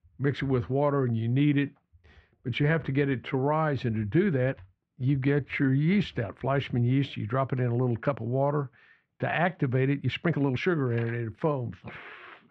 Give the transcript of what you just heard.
mix it with water and you knead it, but you have to get it to rise. And to do that, you get your yeast out, Fleischmann yeast, you drop it in a little cup of water. To activate it, you sprinkle a little sugar in it and it foams.